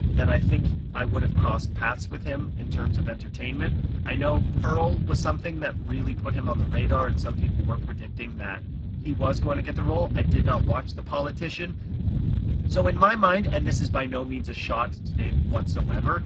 that I think I would have crossed paths with him in terms of entertainment. I know Pearl was something that really put him on the radar and some people were predicting that he was going to get the role. I did not watch The Politician. So, in my mind, and this is by no means a shot to David whatsoever,